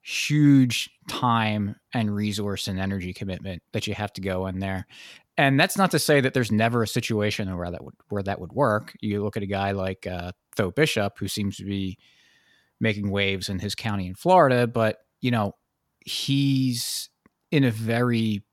huge time and resource and energy commitment that you have to go in there and that's not to say that there's never a situation where that would where that would work you look at a guy like uh Tho bishop who seems to be making waves in his county in Florida but you know he's in a very